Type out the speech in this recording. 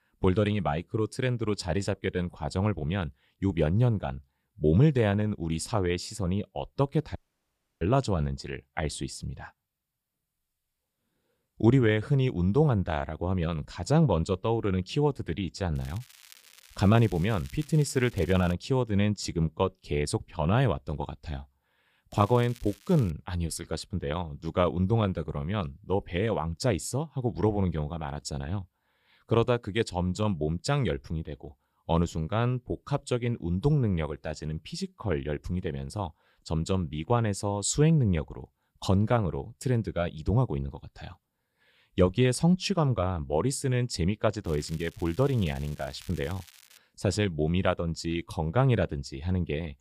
볼더링이 마이크로 트렌드로 자리잡게 된 과정을 보면 요몇 년간 몸을 대하는 우리 사회의 시선이 어떻게 달라져왔는지를 알수 있습니다. 우리 왜 흔히 운동한다라고 하면 가장 먼저 떠오르는 키워드들이 있지 않나요? 가만히 보면, 피트니스를 대변하는 키워드는 지금껏 계속 변화해왔던 것 같아요. 과거엔 복근 아니었을까 싶은데요. 누가 운동한다 그러면, 너 배에 왕자 있어? 하고 물어보는 경우가 많았잖아요. 그러다 그게 점점 몸짱 열풍이 되고, 어느 순간 복합적인 운동 능력을 따지는 피지컬 열풍이 되면서, 점점 미관에서 수행 능력으로, 건강으로, 트렌드가 이동하고 있는 것 같아요. 여기에 성취감과 머리 쓰는 재미까지 더해진 게 볼더링이 아닌가 싶은데요. 사실, 몸이라든지 건강이라든지 하는 게